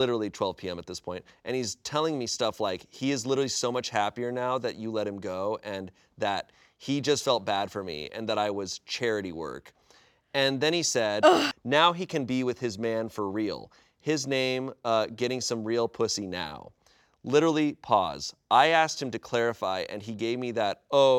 12 p.m. at this point and he's telling me stuff like he is literally so much happier now that you let him go and that he just felt bad for me and that I was charity work. And then he said, Ugh. now he can be with his man for real. His name, uh, getting some real pussy now. Literally, pause. I asked him to clarify and he gave me that,